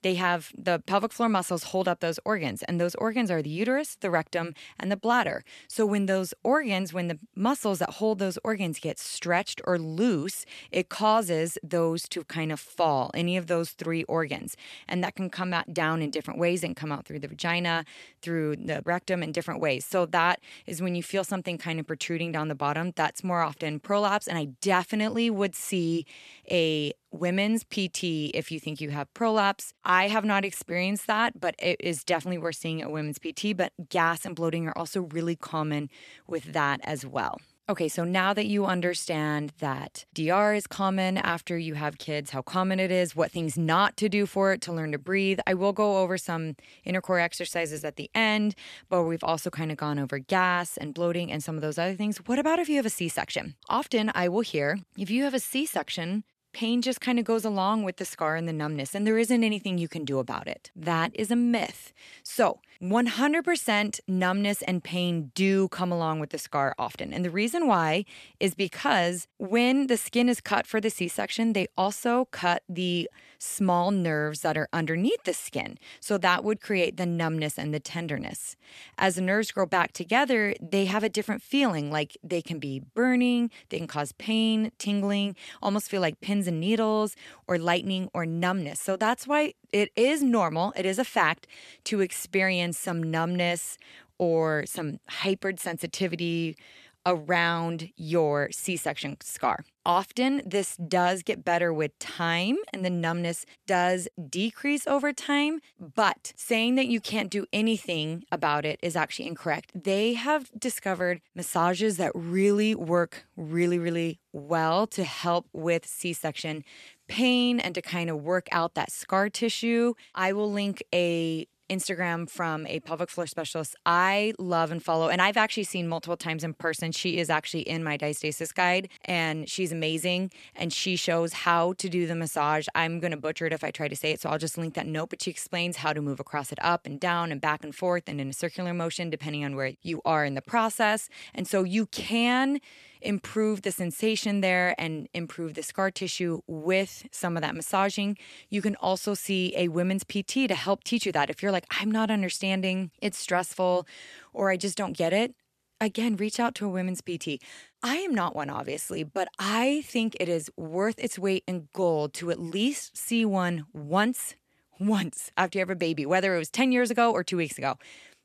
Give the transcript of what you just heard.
they have the pelvic floor muscles hold up those organs and those organs are the uterus the rectum and the bladder so when those organs when the muscles that hold those organs get stretched or loose it causes those to kind of fall any of those three organs and that can come out down in different ways and come out through the vagina through the rectum in different ways so that is when you feel something kind of protruding down the bottom that's more often prolapse and i definitely would see a women's pt if you think you have prolapse i have not experienced that but it is definitely worth seeing a women's pt but gas and bloating are also really common with that as well okay so now that you understand that dr is common after you have kids how common it is what things not to do for it to learn to breathe i will go over some inner core exercises at the end but we've also kind of gone over gas and bloating and some of those other things what about if you have a c-section often i will hear if you have a c-section Pain just kind of goes along with the scar and the numbness, and there isn't anything you can do about it. That is a myth. So, 100% numbness and pain do come along with the scar often. And the reason why is because when the skin is cut for the C section, they also cut the small nerves that are underneath the skin. So that would create the numbness and the tenderness. As the nerves grow back together, they have a different feeling like they can be burning, they can cause pain, tingling, almost feel like pins and needles, or lightning, or numbness. So that's why. It is normal, it is a fact to experience some numbness or some hyper sensitivity around your C section scar. Often, this does get better with time and the numbness does decrease over time. But saying that you can't do anything about it is actually incorrect. They have discovered massages that really work really, really well to help with C section. Pain and to kind of work out that scar tissue, I will link a Instagram from a pelvic floor specialist. I love and follow, and I've actually seen multiple times in person. She is actually in my diastasis guide, and she's amazing. And she shows how to do the massage. I'm gonna butcher it if I try to say it, so I'll just link that note. But she explains how to move across it, up and down, and back and forth, and in a circular motion, depending on where you are in the process. And so you can improve the sensation there and improve the scar tissue with some of that massaging. You can also see a women's PT to help teach you that if you're like i'm not understanding it's stressful or i just don't get it again reach out to a women's pt i am not one obviously but i think it is worth its weight in gold to at least see one once once after you have a baby whether it was 10 years ago or two weeks ago